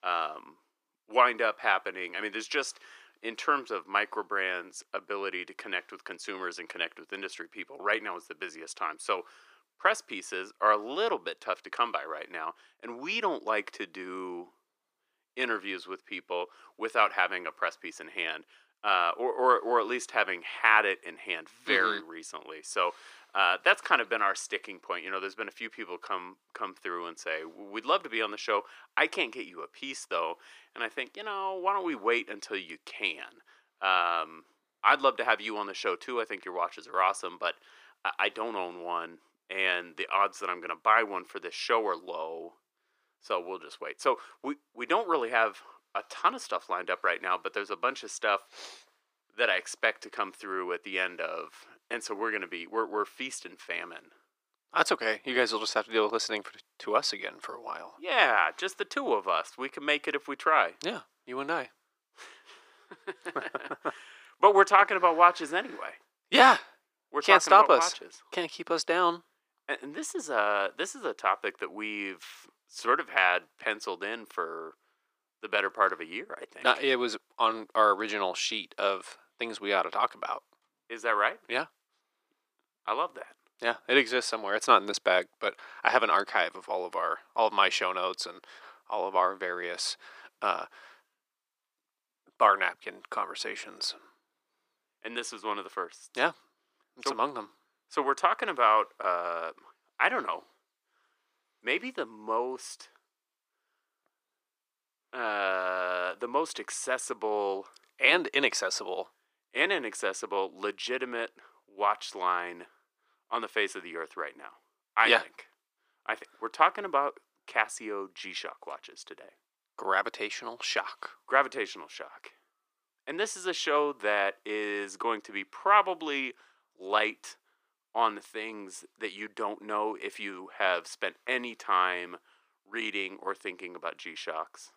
um wind up happening i mean there's just in terms of micro brands ability to connect with consumers and connect with industry people right now is the busiest time so press pieces are a little bit tough to come by right now and we don't like to do interviews with people without having a press piece in hand uh, or, or, or at least having had it in hand very mm-hmm. recently so uh, that's kind of been our sticking point you know there's been a few people come come through and say we'd love to be on the show I can't get you a piece though and I think you know why don't we wait until you can um, I'd love to have you on the show too I think your watches are awesome but I don't own one and the odds that i'm going to buy one for this show are low so we'll just wait so we, we don't really have a ton of stuff lined up right now but there's a bunch of stuff that i expect to come through at the end of and so we're going to be we're, we're feasting famine that's okay you guys will just have to deal with listening for, to us again for a while yeah just the two of us we can make it if we try yeah you and i but we're talking about watches anyway yeah we're can't talking stop about us watches. can't keep us down and this is a this is a topic that we've sort of had penciled in for the better part of a year i think it was on our original sheet of things we ought to talk about is that right yeah i love that yeah it exists somewhere it's not in this bag but i have an archive of all of our all of my show notes and all of our various uh, bar napkin conversations and this is one of the first yeah it's so- among them so we're talking about uh, I don't know, maybe the most, uh, the most accessible and inaccessible, and inaccessible legitimate watch line on the face of the earth right now. I yeah. think, I think we're talking about Casio G-Shock watches today. Gravitational shock. Gravitational shock, and this is a show that is going to be probably light. On the things that you don't know, if you have spent any time reading or thinking about G Shocks,